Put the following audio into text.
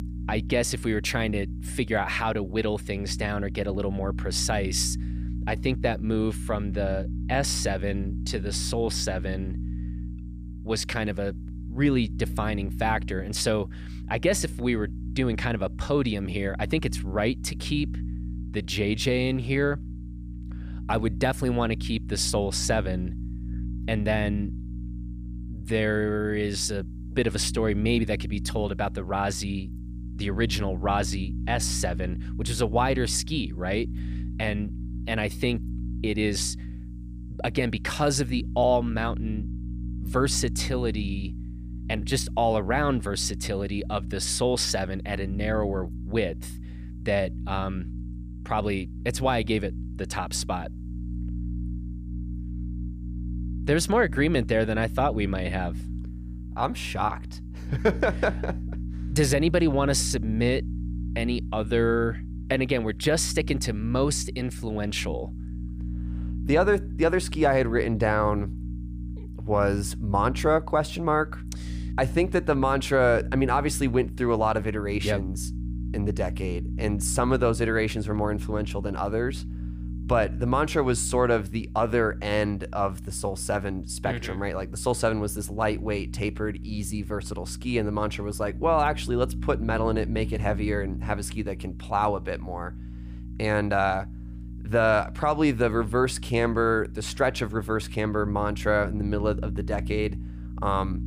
I guess if we were trying to figure out how to whittle things down or get a little more precise, I think that move from the S7 to the Soul 7 was kind of a really defining factor. And so I guess if we were doing kind of a podium here, I think it's right to keep the JJ in here. I would definitely want to keep the Soul 7. And then there is a bit of a story maybe that could be told about the Razi. The original Razzi S7, which is a wider ski, right, and and I think it is again because of the all mountain versatility and just all around versatility of the Soul Seven at a narrower width that um, probably it's why I gave it the top spot. There's more agreement there than I thought we might have. I'm shocked. Does anybody want to submit any other and again, we're just sticking to most influential? The other The other ski I had written down was mantra question mark. I think that the mantra, I mean, obviously went through a lot of iterations yep. in the decade, and some of those iterations were more influential than others. But the mantra was sort of the other end of the Soul Seven spectrum, mm-hmm. right? Like the Soul Seven was this lightweight, tapered, easy, versatile ski, and the mantra was like, well, actually, let's put metal in it, make it heavier, and have a ski that can plow a bit more, and uh, the probably the reverse camber, the stretch of reverse camber mantra in the middle of the decade. Um,